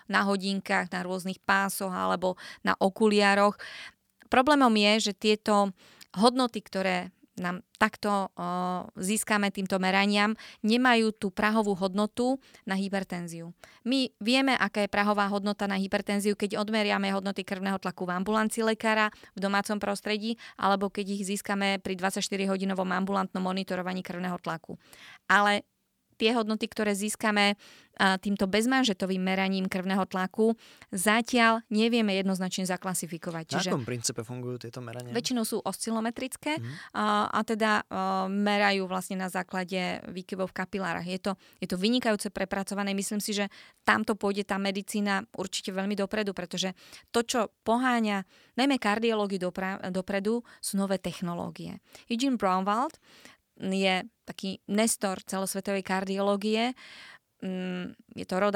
na hodinkách, na rôznych pásoch alebo na okuliároch. Problémom je, že tieto hodnoty, ktoré nám takto o, získame týmto meraniam, nemajú tú prahovú hodnotu na hypertenziu. My vieme, aká je prahová hodnota na hypertenziu, keď odmeriame hodnoty krvného tlaku v ambulancii lekára, v domácom prostredí, alebo keď ich získame pri 24-hodinovom ambulantnom monitorovaní krvného tlaku. Ale Tie hodnoty, ktoré získame týmto bezmanžetovým meraním krvného tlaku, zatiaľ nevieme jednoznačne zaklasifikovať. V akom princípe fungujú tieto merania? Väčšinou sú oscilometrické mm-hmm. a, a teda a, merajú vlastne na základe výkyvov v kapilárach. Je to, je to vynikajúce prepracované. Myslím si, že tamto pôjde tá medicína určite veľmi dopredu, pretože to, čo poháňa najmä kardiológiu do pra- dopredu, sú nové technológie. I Jim Brownwald je taký nestor celosvetovej kardiológie. Je to